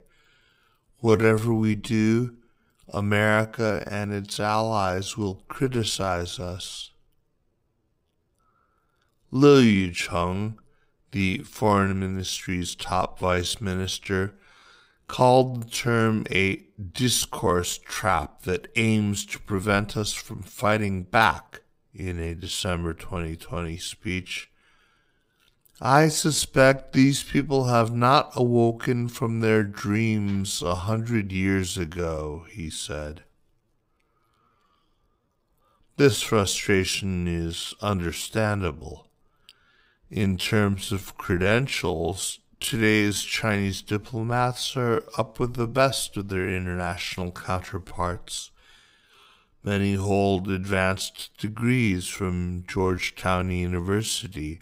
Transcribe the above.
Whatever we do, America and its allies will criticize us." Liu Yicheng, the foreign ministry's top vice minister, called the term a "discourse trap that aims to prevent us from fighting back. In a December 2020 speech, I suspect these people have not awoken from their dreams a hundred years ago, he said. This frustration is understandable. In terms of credentials, today's Chinese diplomats are up with the best of their international counterparts. Many hold advanced degrees from Georgetown University